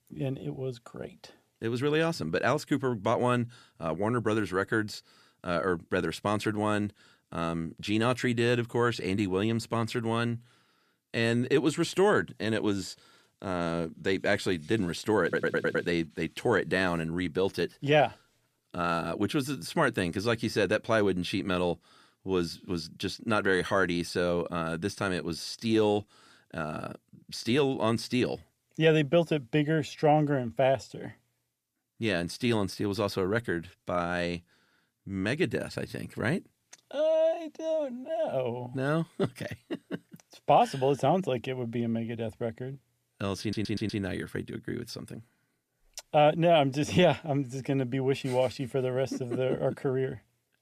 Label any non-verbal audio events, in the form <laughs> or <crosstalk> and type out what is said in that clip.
and it was great. It was really awesome. But Alice Cooper bought one uh, Warner Brothers records, uh, or rather sponsored one. Um, Gene Autry did, of course. Andy Williams sponsored one, and it was restored. And it was uh, they actually didn't restore it. They they tore it down and rebuilt it. Yeah. Uh, which was a smart thing, because, like you said, that plywood and sheet metal was was just not very hardy. So uh, this time it was steel, uh, steel on steel. Yeah, they built it bigger, stronger, and faster. Yeah, and steel on steel was also a record by Megadeth, I think, right? I don't know. No? Okay. <laughs> it's possible. It sounds like it would be a Megadeth record. Well, see now you're afraid to agree with something. Uh, no, I'm just, yeah, I'm just going to be wishy washy <laughs> for the rest of the, our career.